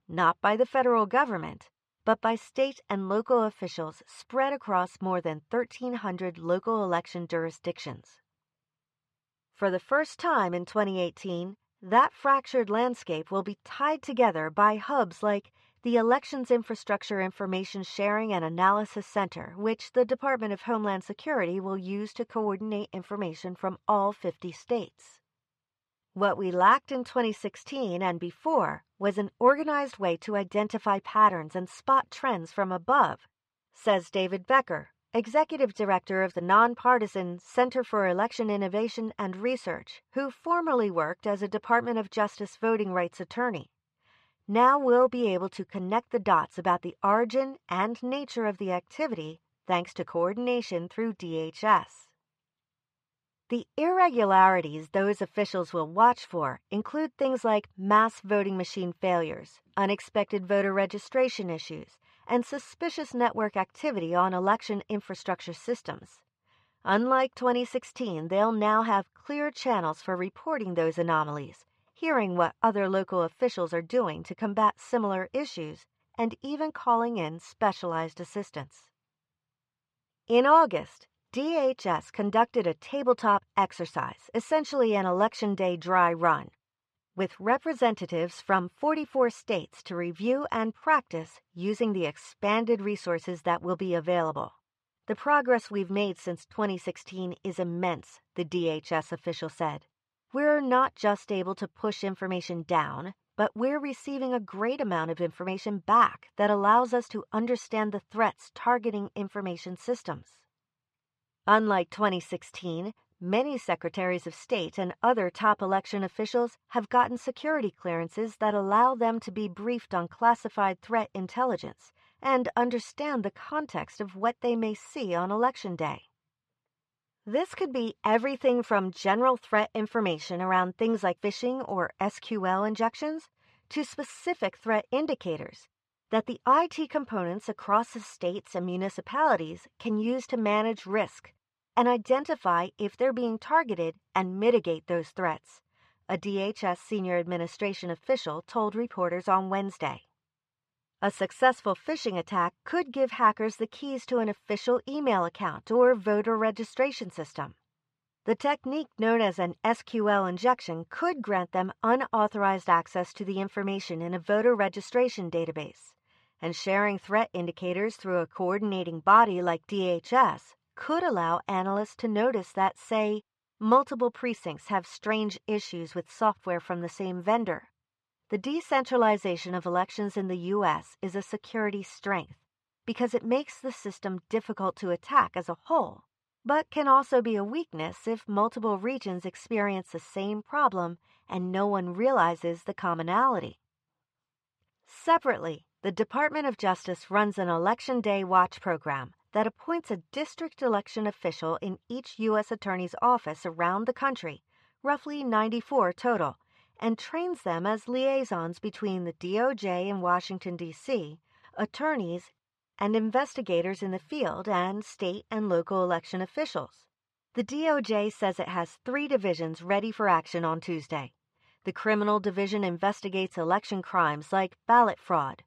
not by the federal government, but by state and local officials spread across more than 1,300 local election jurisdictions. For the first time in 2018, that fractured landscape will be tied together by hubs like the Elections Infrastructure Information Sharing and Analysis Center, which the Department of Homeland Security will use to coordinate information from all 50 states. What we lacked in 2016 and before was an organized way to identify patterns and spot trends from above, says David Becker. Executive Director of the Nonpartisan Center for Election Innovation and Research, who formerly worked as a Department of Justice voting rights attorney, now will be able to connect the dots about the origin and nature of the activity thanks to coordination through DHS. The irregularities those officials will watch for include things like mass voting machine failures, unexpected voter registration issues, and suspicious network activity on election infrastructure systems. Unlike 2016, they'll now have clear channels for reporting those anomalies, hearing what other local officials are doing to combat similar issues, and even calling in specialized assistance. In August, DHS conducted a tabletop exercise, essentially an election day dry run, with representatives from 44 states to review and practice using the expanded resources that will be available. The progress we've made since 2016 is immense, the DHS official said. We're not just able to push information down, but we're receiving a great amount of information back that allows us to understand the threats targeting information systems. Unlike 2016, many secretaries of state and other top election officials have gotten security clearances that allow them to be briefed on classified threat intelligence and understand the context of what they may see on election day. This could be everything from general threat information around things like phishing or SQL injections to specific threat indicators that the IT components across the states and municipalities can use to manage risk. And identify if they're being targeted and mitigate those threats, a DHS senior administration official told reporters on Wednesday. A successful phishing attack could give hackers the keys to an official email account or voter registration system. The technique known as an SQL injection could grant them unauthorized access to the information in a voter registration database, and sharing threat indicators through a coordinating body like DHS. Could allow analysts to notice that, say, multiple precincts have strange issues with software from the same vendor. The decentralization of elections in the U.S. is a security strength because it makes the system difficult to attack as a whole, but can also be a weakness if multiple regions experience the same problem and no one realizes the commonality. Separately, the Department of Justice runs an Election Day Watch program. That appoints a district election official in each U.S. attorney's office around the country, roughly 94 total, and trains them as liaisons between the DOJ in Washington, D.C., attorneys, and investigators in the field, and state and local election officials. The DOJ says it has three divisions ready for action on Tuesday. The criminal division investigates election crimes like ballot fraud.